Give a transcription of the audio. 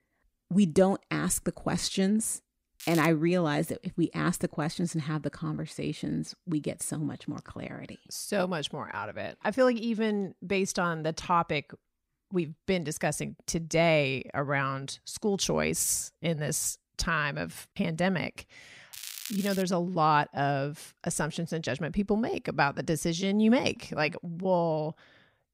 we don't ask the questions and i realized that if we ask the questions and have the conversations we get so much more clarity so much more out of it i feel like even based on the topic we've been discussing today around school choice in this time of pandemic you know there's a lot of assumptions and judgment people make about the decision you make like well